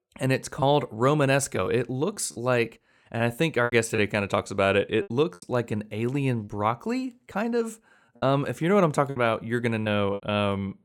and it's called romanesco it looks like and i think our guest today kind of talks about it it looks like an alien broccoli kind of um, if you know what i'm talking about you're going to know um,